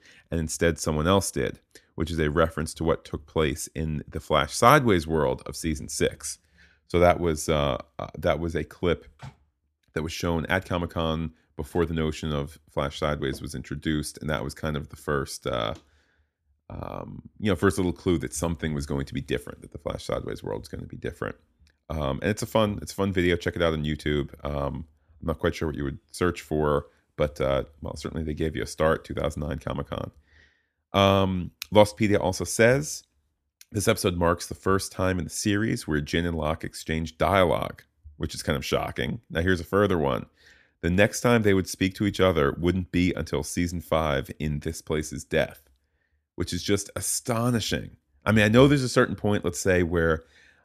and instead someone else did. Which is a reference to what took place in the Flash Sideways world of season six, so that was uh, uh, that was a clip that was shown at Comic Con before the notion of Flash Sideways was introduced, and that was kind of the first uh, um, you know first little clue that something was going to be different, that the Flash Sideways world is going to be different, um, and it's a fun it's a fun video. Check it out on YouTube. Um, I'm not quite sure what you would search for, but uh, well, certainly they gave you a start. 2009 Comic Con. Um, Lostpedia also says this episode marks the first time in the series where Jin and Locke exchange dialogue, which is kind of shocking. Now, here's a further one. The next time they would speak to each other wouldn't be until season five in this place's death, which is just astonishing. I mean, I know there's a certain point, let's say, where,